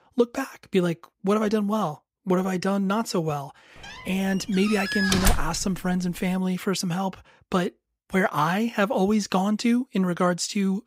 look back. Be like, "What have I done well? What have I done not so well?" And maybe I can, you know, ask some friends and family for some help, but where I have always gone to in regards to